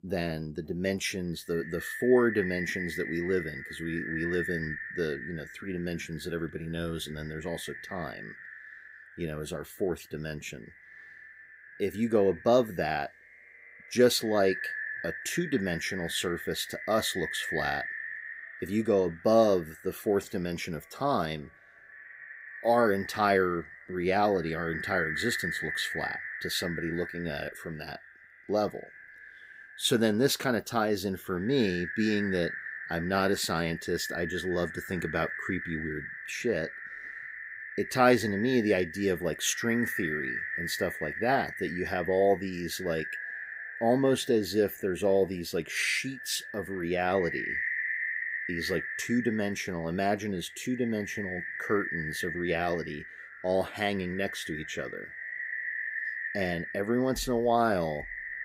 then the dimensions the, the four dimensions that we live in because we, we live in the you know three dimensions that everybody knows and then there's also time you know is our fourth dimension if you go above that just like a two-dimensional surface to us looks flat if you go above the fourth dimension of time our entire reality our entire existence looks flat to somebody looking at it from that level So then, this kind of ties in for me, being that I'm not a scientist. I just love to think about creepy, weird shit. It ties into me the idea of like string theory and stuff like that, that you have all these, like, almost as if there's all these, like, sheets of reality, these, like, two dimensional, imagine as two dimensional curtains of reality all hanging next to each other. And every once in a while,